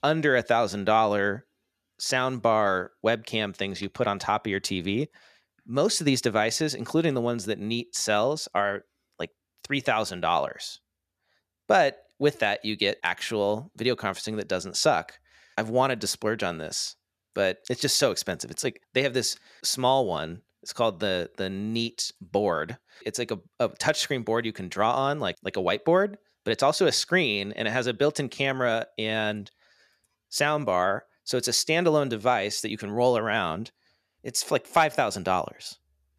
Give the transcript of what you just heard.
under a thousand dollar soundbar webcam things you put on top of your TV. Most of these devices, including the ones that neat sells, are $3000. But with that you get actual video conferencing that doesn't suck. I've wanted to splurge on this, but it's just so expensive. It's like they have this small one. It's called the the Neat Board. It's like a, a touchscreen board you can draw on like like a whiteboard, but it's also a screen and it has a built-in camera and soundbar, so it's a standalone device that you can roll around. It's like